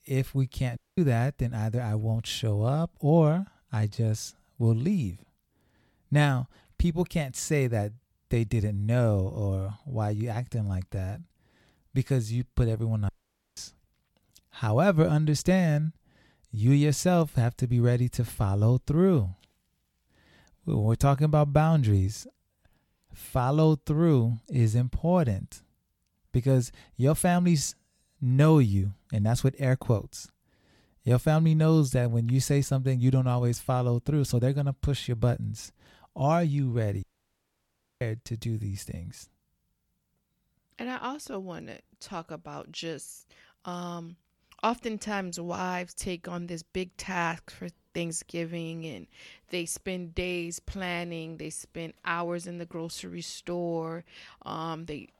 if we can't that, then either I won't show up or I just will leave. Now, people can't say that they didn't know or why you acting like that because you put everyone on notice. However, understand you yourself have to be ready to follow through. When we're talking about boundaries, follow through is important. Because your families know you, and that's with air quotes. Your family knows that when you say something, you don't always follow through, so they're gonna push your buttons. Are you ready? prepared to do these things? And I also wanna talk about just, um, Oftentimes, wives take on this big task for Thanksgiving, and they spend days planning. They spend hours in the grocery store. Um, they